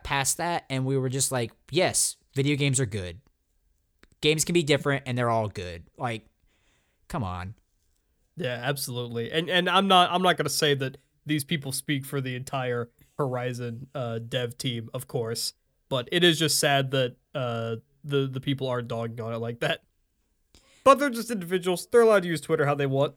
past that, and we were just like, "Yes, video games are good. Games can be different, and they're all good." Like, come on. Yeah, absolutely, and and I'm not I'm not gonna say that. These people speak for the entire Horizon uh, dev team, of course. But it is just sad that uh, the, the people aren't dogging on it like that. But they're just individuals. They're allowed to use Twitter how they want.